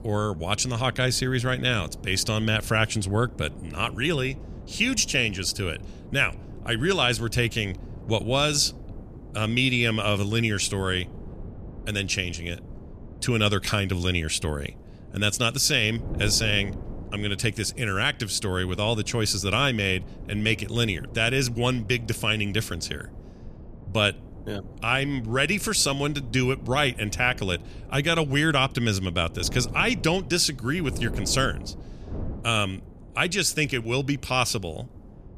or watching the Hawkeye series right now. It's based on Matt Fraction's work, but not really. Huge changes to it. Now, I realize we're taking what was a medium of a linear story. And then changing it to another kind of linear story. And that's not the same as saying, I'm going to take this interactive story with all the choices that I made and make it linear. That is one big defining difference here. But yeah. I'm ready for someone to do it right and tackle it. I got a weird optimism about this because I don't disagree with your concerns. Um, I just think it will be possible.